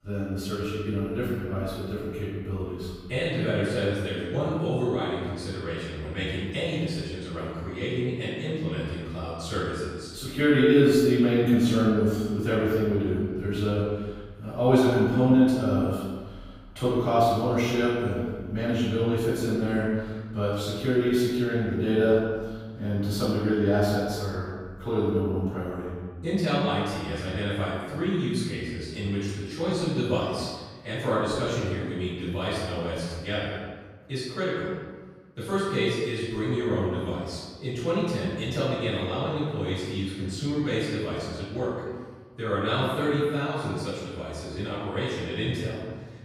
Than the service you get on a different device with different capabilities. And Devetter says there's one overriding consideration when making any decisions around creating and implementing cloud services. Security is the main concern with, with everything we do. There's a uh, always a component of total cost of ownership and manageability fits in there. But security, securing the data, and to some degree the assets are clearly the number one priority. Intel IT has identified three use cases in which the choice of device, and for our discussion here we mean device and OS together is critical. The first case is bring your own device. In 2010, Intel began allowing employees to use consumer-based devices at work. There are now 30,000 such devices in operation at Intel.